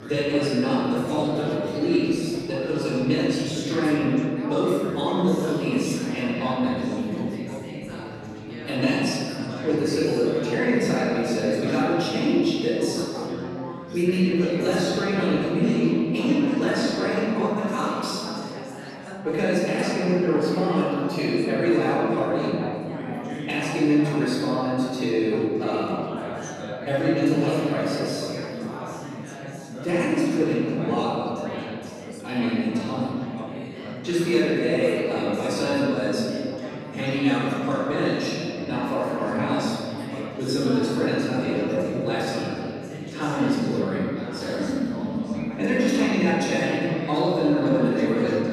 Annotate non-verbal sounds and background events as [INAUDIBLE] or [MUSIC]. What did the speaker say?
that is not the fault of the police that puts immense strain both on the police and on the community. And that's what the civil libertarian side of me says. We got to change this. We need to put less strain on the community and less strain on the cops. Because asking them to respond to every loud party, asking them to respond to um, every mental health crisis, that is putting a lot on them. I mean, a ton. Just the other day, um, my son was hanging out on a park bench not far from our house with some of his friends not the other day last summer time is blurring sarah [LAUGHS] and they're just hanging out chatting all of them live in the neighborhood